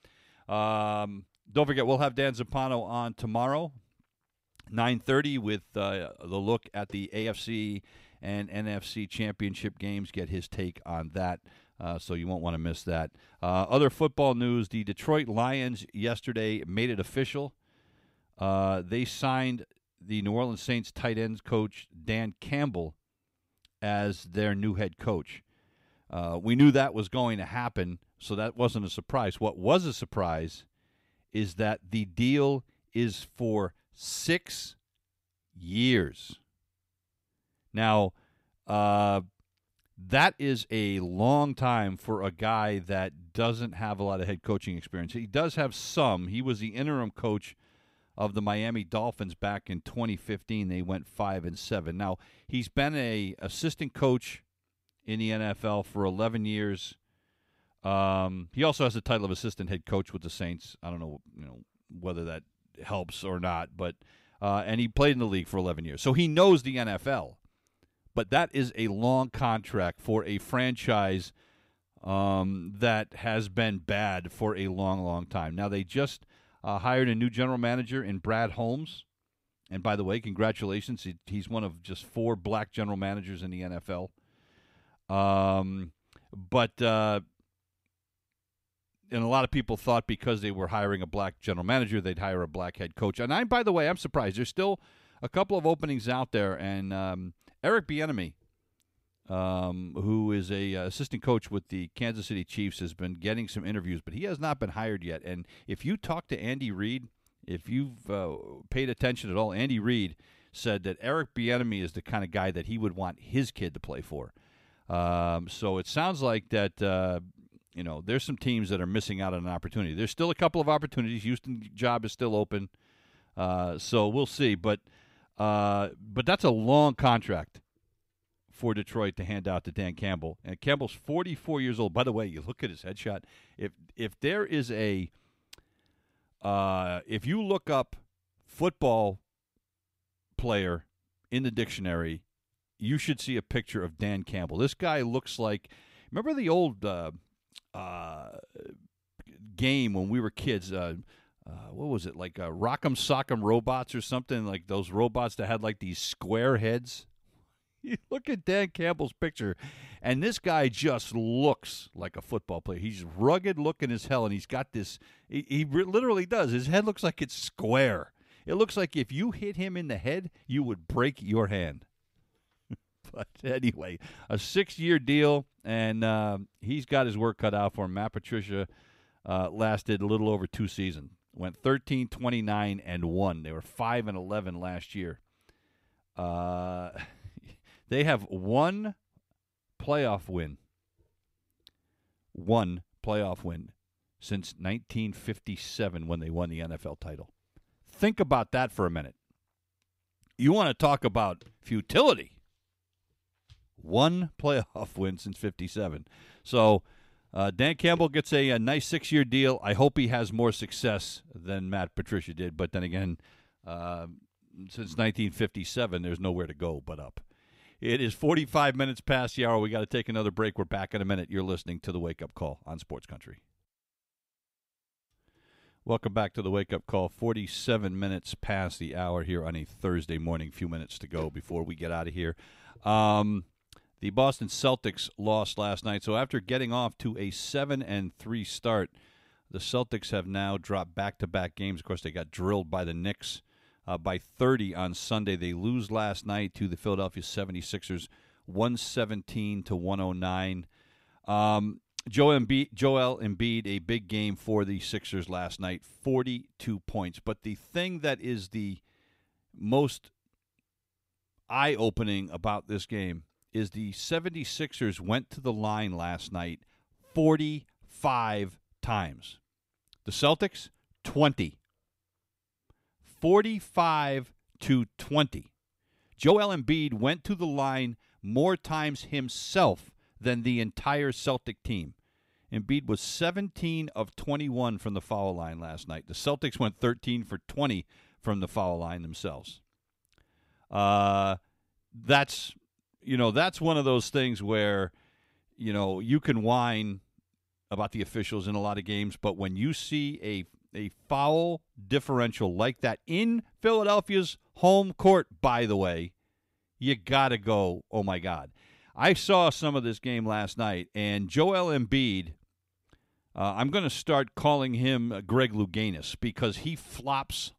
Um, don't forget, we'll have Dan Zapano on tomorrow, 9:30 with uh, the look at the AFC and NFC championship games get his take on that. Uh, so you won't want to miss that. Uh, other football news, the Detroit Lions yesterday made it official. Uh, they signed the New Orleans Saints tight ends coach Dan Campbell as their new head coach. Uh, we knew that was going to happen, so that wasn't a surprise. What was a surprise is that the deal is for six years. Now, uh, that is a long time for a guy that doesn't have a lot of head coaching experience. He does have some, he was the interim coach. Of the Miami Dolphins back in 2015, they went five and seven. Now he's been an assistant coach in the NFL for 11 years. Um, he also has the title of assistant head coach with the Saints. I don't know, you know, whether that helps or not, but uh, and he played in the league for 11 years, so he knows the NFL. But that is a long contract for a franchise um, that has been bad for a long, long time. Now they just. Uh, hired a new general manager in Brad Holmes, and by the way, congratulations! He, he's one of just four black general managers in the NFL. Um, but uh, and a lot of people thought because they were hiring a black general manager, they'd hire a black head coach. And I, by the way, I'm surprised there's still a couple of openings out there. And um, Eric Bieniemy. Um, who is a assistant coach with the Kansas City Chiefs has been getting some interviews, but he has not been hired yet. And if you talk to Andy Reid, if you've uh, paid attention at all, Andy Reid said that Eric Bieniemy is the kind of guy that he would want his kid to play for. Um, so it sounds like that uh, you know there's some teams that are missing out on an opportunity. There's still a couple of opportunities. Houston job is still open. Uh, so we'll see. But uh, but that's a long contract. For Detroit to hand out to Dan Campbell, and Campbell's forty-four years old. By the way, you look at his headshot. If if there is a uh, if you look up football player in the dictionary, you should see a picture of Dan Campbell. This guy looks like remember the old uh, uh, game when we were kids? Uh, uh, what was it like? Uh, Rock'em sock'em robots or something like those robots that had like these square heads. You look at Dan Campbell's picture, and this guy just looks like a football player. He's rugged looking as hell, and he's got this—he he literally does. His head looks like it's square. It looks like if you hit him in the head, you would break your hand. but anyway, a six-year deal, and uh, he's got his work cut out for him. Matt Patricia uh, lasted a little over two seasons. Went thirteen twenty-nine and one. They were five and eleven last year. Uh. they have one playoff win. one playoff win since 1957 when they won the nfl title. think about that for a minute. you want to talk about futility? one playoff win since 57. so uh, dan campbell gets a, a nice six-year deal. i hope he has more success than matt patricia did. but then again, uh, since 1957, there's nowhere to go but up. It is 45 minutes past the hour. We got to take another break. We're back in a minute. You're listening to the Wake Up Call on Sports Country. Welcome back to the Wake Up Call. 47 minutes past the hour here on a Thursday morning. Few minutes to go before we get out of here. Um, the Boston Celtics lost last night. So after getting off to a seven and three start, the Celtics have now dropped back to back games. Of course, they got drilled by the Knicks. Uh, by 30 on Sunday. They lose last night to the Philadelphia 76ers, 117 to 109. Um, Joel, Embi- Joel Embiid, a big game for the Sixers last night, 42 points. But the thing that is the most eye opening about this game is the 76ers went to the line last night 45 times, the Celtics, 20. 45 to 20. Joel Embiid went to the line more times himself than the entire Celtic team. Embiid was 17 of 21 from the foul line last night. The Celtics went 13 for 20 from the foul line themselves. Uh that's you know that's one of those things where you know you can whine about the officials in a lot of games but when you see a a foul differential like that in Philadelphia's home court. By the way, you gotta go. Oh my God, I saw some of this game last night, and Joel Embiid. Uh, I'm gonna start calling him Greg Luganis because he flops